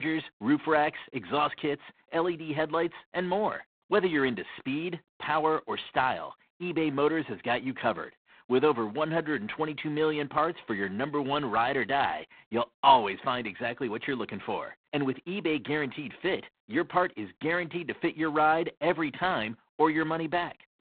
roof racks, exhaust kits, LED headlights, and more. Whether you're into speed, power, or style, eBay Motors has got you covered. With over 122 million parts for your number one ride or die, you'll always find exactly what you're looking for. And with eBay Guaranteed Fit, your part is guaranteed to fit your ride every time or your money back.